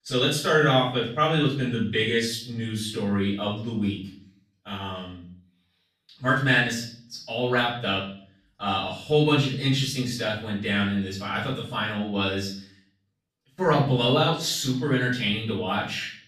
so let's start it off with probably what's been the biggest news story of the week um, march madness It's all wrapped up. Uh, A whole bunch of interesting stuff went down in this fight. I thought the final was, for a blowout, super entertaining to watch.